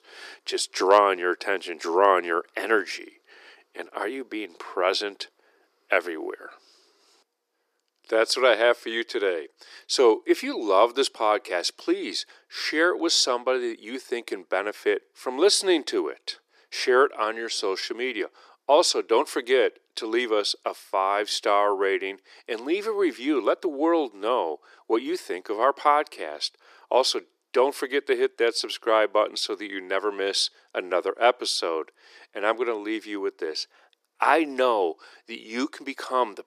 just drawing your attention, drawing your energy. And are you being present everywhere? That's what I have for you today. So, if you love this podcast, please share it with somebody that you think can benefit from listening to it. Share it on your social media. Also don't forget to leave us a 5-star rating and leave a review, let the world know what you think of our podcast. Also don't forget to hit that subscribe button so that you never miss another episode. And I'm going to leave you with this. I know that you can become the